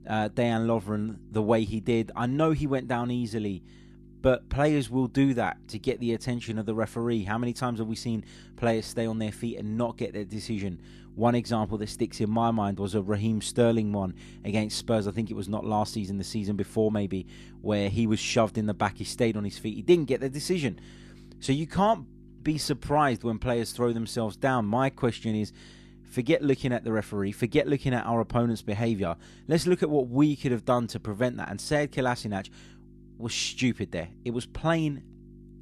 uh, Dan Lovren the way he did? I know he went down easily, but players will do that to get the attention of the referee. How many times have we seen players stay on their feet and not get their decision? One example that sticks in my mind was a Raheem Sterling one against Spurs. I think it was not last season, the season before, maybe, where he was shoved in the back. He stayed on his feet. He didn't get the decision. So you can't be surprised when players throw themselves down. My question is: forget looking at the referee. Forget looking at our opponent's behaviour. Let's look at what we could have done to prevent that. And said Kolasinac was stupid there. It was plain